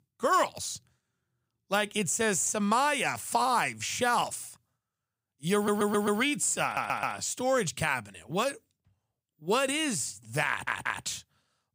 girls like it says samaya 5 shelf yuritsa storage cabinet what what is that